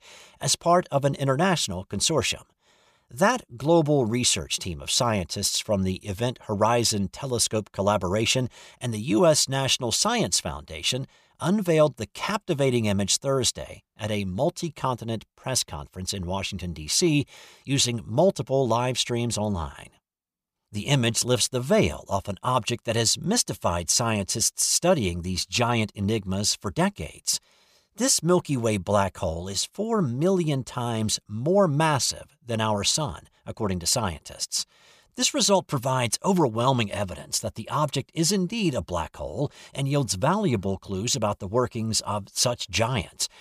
as part of an international consortium. That global research team of scientists from the Event Horizon Telescope Collaboration and the U.S. National Science Foundation unveiled the captivating image Thursday at a multi-continent press conference in Washington, D.C., using multiple live streams online. The image lifts the veil off an object that has mystified scientists studying these giant enigmas for decades. This Milky Way black hole is 4 million times more massive than our Sun, according to scientists. "This result provides overwhelming evidence that the object is indeed a black hole and yields valuable clues about the workings of such giants,